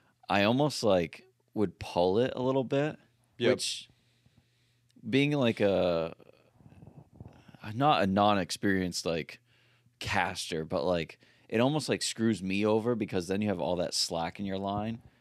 i almost like would pull it a little bit yep. which being like a not a non-experienced like caster but like it almost like screws me over because then you have all that slack in your line